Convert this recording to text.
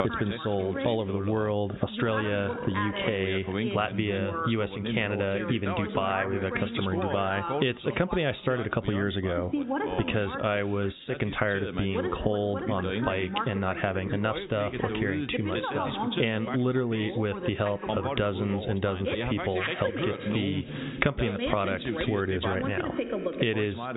It's been sold all over the world, Australia, the UK, Latvia, US and Canada, even Dubai. We have a customer in Dubai. It's a company I started a couple of years ago because I was sick and tired of being cold on the bike and not having enough stuff or carrying too much stuff. And literally, with the help of dozens and dozens of people, helped get the company and the product to where it is right now. It is